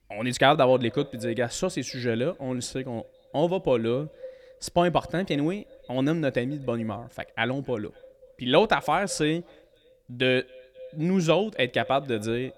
On est capable d'avoir de l'écoute puis de dire, gars, ça, ces sujets-là, on le sait qu'on on va pas là, C'est pas important. Puis, oui. Anyway, on aime notre ami de bonne humeur. Fait qu'allons pas là. Puis l'autre affaire, c'est de nous autres être capables de dire,